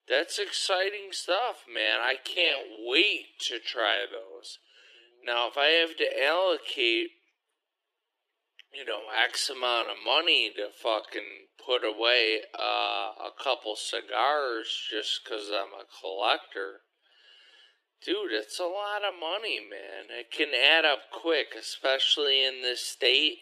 that's exciting stuff man i can't wait to try those now if i have to allocate you know x amount of money to fucking put away uh, a couple cigars just because i'm a collector dude it's a lot of money man it can add up quick especially in this